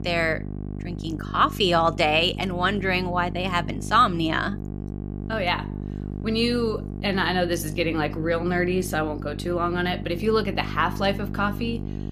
they're drinking coffee all day and wondering why they have insomnia. Oh, yeah. When you, and I know this is getting like real nerdy, so I won't go too long on it, but if you look at the half life of coffee,